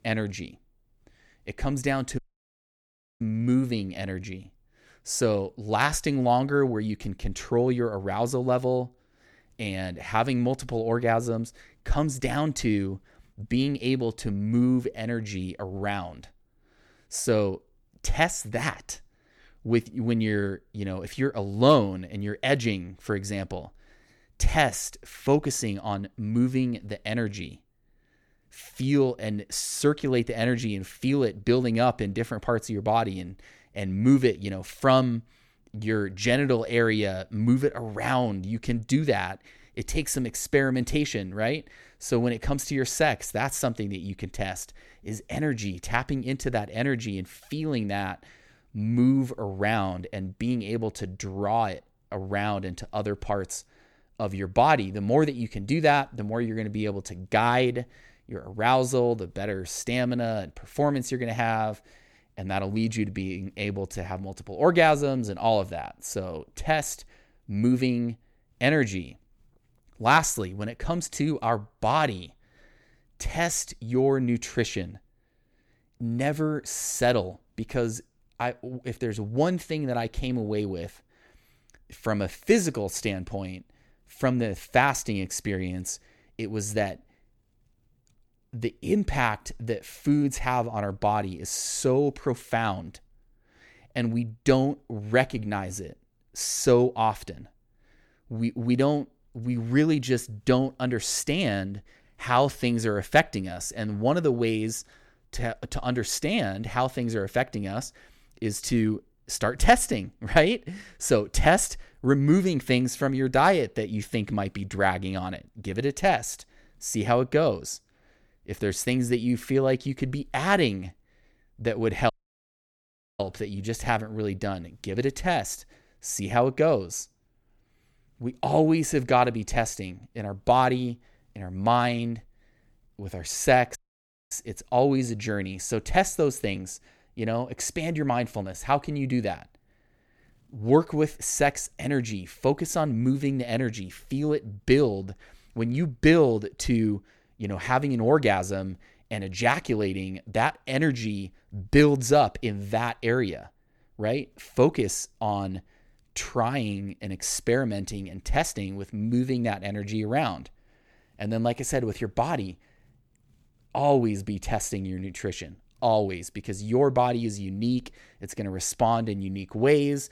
energy. It comes down to moving energy so lasting longer where you can control your arousal level and having multiple orgasms comes down to being able to move energy around so test that with when you're you know if you're alone and you're edging for example test focusing on moving the energy feel and circulate the energy and feel it building up in different parts of your body and and move it you know from your genital area move it around you can do that it takes some experimentation right so when it comes to your sex that's something that you can test is energy tapping into that energy and feeling that move around and being able to draw it around into other parts of your body the more that you can do that the more you're going to be able to guide your arousal the better stamina and performance you're going to have and that'll lead you to being able to have multiple orgasms and all of that. So, test moving energy. Lastly, when it comes to our body, test your nutrition. Never settle because I if there's one thing that I came away with from a physical standpoint from the fasting experience, it was that the impact that foods have on our body is so profound and we don't recognize it so often we we don't we really just don't understand how things are affecting us and one of the ways to to understand how things are affecting us is to start testing right so test removing things from your diet that you think might be dragging on it give it a test see how it goes if there's things that you feel like you could be adding that would help that you just haven't really done give it a test see how it goes we always have got to be testing in our body in our mind with our sex it's always a journey so test those things you know expand your mindfulness how can you do that work with sex energy focus on moving the energy feel it build when you build to you know having an orgasm and ejaculating, that energy builds up in that area, right? Focus on trying and experimenting and testing with moving that energy around. And then, like I said, with your body, always be testing your nutrition. Always because your body is unique. It's going to respond in unique ways